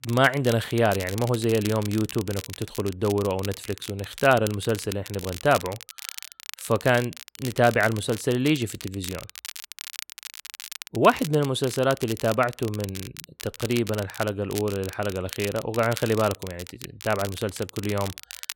ما عندنا خيار يعني ما هو زي اليوم يوتيوب انكم تدخلوا تدوروا او نتفلكس ونختار المسلسل اللي احنا نبغى نتابعه فكان نتابع المسلسل اللي يجي في التلفزيون واحد من المسلسلات اللي تابعته من تقريبا الحلقه الاولى للحلقه الاخيره وقاعد خلي بالكم يعني تتابع المسلسل كل يوم